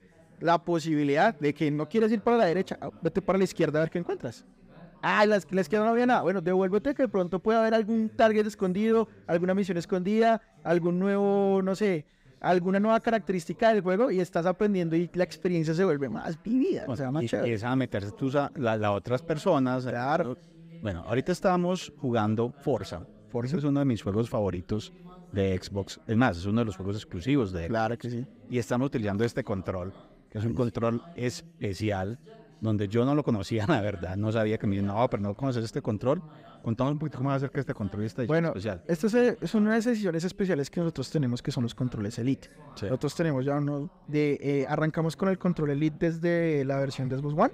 la posibilidad de que no quieres ir para la derecha, vete para la izquierda a ver qué encuentras. Ah, la, la izquierda no había nada. Bueno, devuélvete que de pronto puede haber algún target escondido, alguna misión escondida, algún nuevo, no sé, alguna nueva característica del juego y estás aprendiendo y la experiencia se vuelve más vivida. Bueno, o sea, más y chévere. Es a meterse a la, las otras personas. Claro. Bueno, ahorita estamos jugando Forza. Forza mm-hmm. es uno de mis juegos favoritos de Xbox, es más, es uno de los juegos exclusivos de Claro Xbox. que sí. Y estamos utilizando este control, que es un control especial, donde yo no lo conocía, la verdad. No sabía que me no, pero no conoces este control. Contamos un poquito cómo va a ser que este control esté bueno, especial Bueno, estas es son una de decisiones especiales que nosotros tenemos, que son los controles Elite. Sí. Nosotros tenemos ya uno de. Eh, arrancamos con el control Elite desde la versión de Xbox